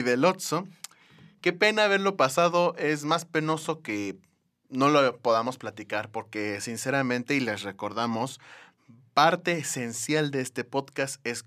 de Lotso. Qué pena haberlo pasado, es más penoso que no lo podamos platicar, porque sinceramente, y les recordamos, parte esencial de este podcast es